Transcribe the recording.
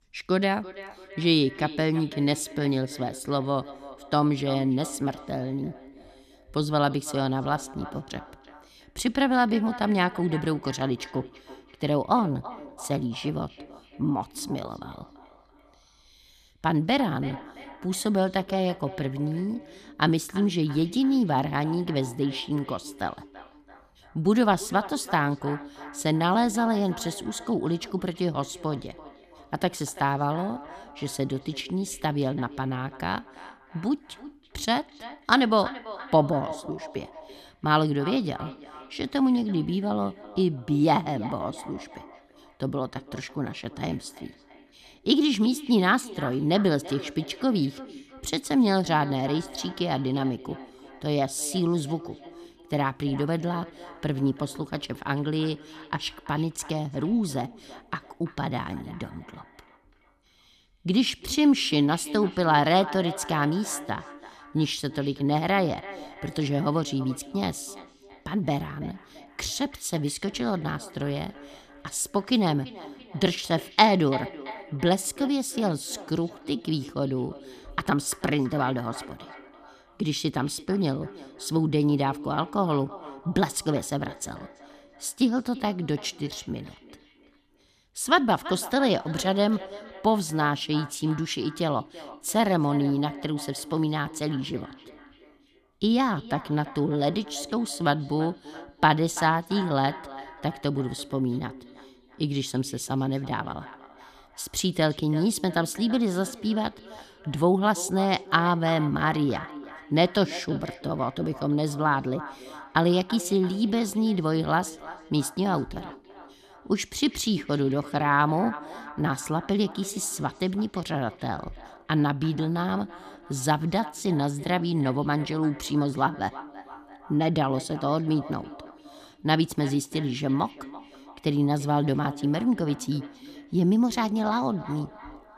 Škoda, že její kapelník nesplnil své slovo v tom, že je nesmrtelný. Pozvala bych si ho na vlastní pohřeb. Připravila bych mu tam nějakou dobrou kořaličku, kterou on celý život moc miloval. Pan Beran působil také jako první a myslím, že jediný varhaník ve zdejším kostele. Budova svatostánku se nalézala jen přes úzkou uličku proti hospodě. A tak se stávalo, že se dotyčný stavěl na panáka buď před, anebo po bohoslužbě. Málo kdo věděl, že tomu někdy bývalo i během bohoslužby. To bylo tak trošku naše tajemství. I když místní nástroj nebyl z těch špičkových, přece měl řádné rejstříky a dynamiku. To je sílu zvuku, která prý dovedla první posluchače v Anglii až k panické hrůze a k upadání domdlob. Když při mši nastoupila rétorická místa, v níž se tolik nehraje, protože hovoří víc kněz, Pan Beran křepce vyskočil od nástroje a s pokynem drž se v édur bleskově sjel z kruchty k východu a tam sprintoval do hospody. Když si tam splnil svou denní dávku alkoholu, bleskově se vracel. Stihl to tak do čtyř minut. Svatba v kostele je obřadem povznášejícím duši i tělo, ceremonií, na kterou se vzpomíná celý život. I já tak na tu ledičskou svatbu 50. let tak to budu vzpomínat, i když jsem se sama nevdávala. S přítelkyní ní jsme tam slíbili zaspívat dvouhlasné Ave Maria. Neto šubrtovo, to bychom nezvládli, ale jakýsi líbezný dvojhlas místního autora. Už při příchodu do chrámu náslapil jakýsi svatební pořadatel a nabídl nám, Zavdat si na zdraví novomanželů přímo z lahve. Nedalo se to odmítnout. Navíc jsme zjistili, že mok, který nazval domácí Mrnkovicí, je mimořádně lahodný.